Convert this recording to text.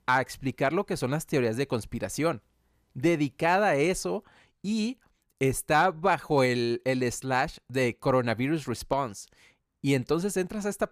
a explicar lo que son las teorías de conspiración, dedicada a eso y está bajo el, el slash de Coronavirus Response. Y entonces entras a esta